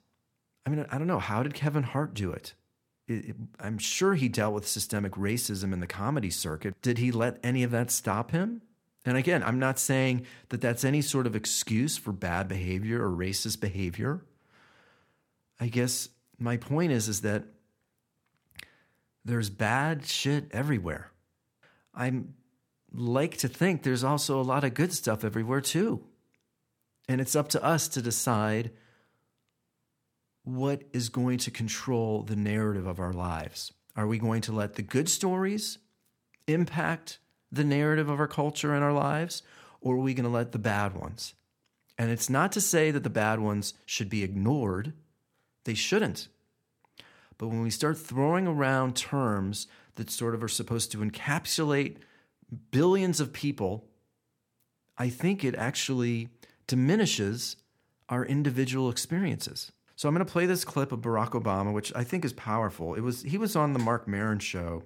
I mean, I don't know. How did Kevin Hart do it? I am sure he dealt with systemic racism in the comedy circuit. Did he let any of that stop him? And again, I'm not saying that that's any sort of excuse for bad behavior or racist behavior. I guess my point is is that there's bad shit everywhere. I'm like to think there's also a lot of good stuff everywhere too. And it's up to us to decide what is going to control the narrative of our lives? Are we going to let the good stories impact the narrative of our culture and our lives, or are we going to let the bad ones? And it's not to say that the bad ones should be ignored, they shouldn't. But when we start throwing around terms that sort of are supposed to encapsulate billions of people, I think it actually diminishes our individual experiences. So I'm going to play this clip of Barack Obama, which I think is powerful. It was he was on the Mark Marin show